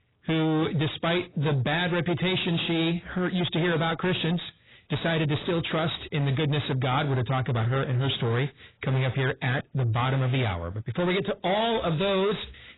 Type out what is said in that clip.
who, despite the bad reputation she used to hear about Christians, decided to still trust in the goodness of God. We're going to talk about her and her story coming up here at the bottom of the hour. But before we get to all of those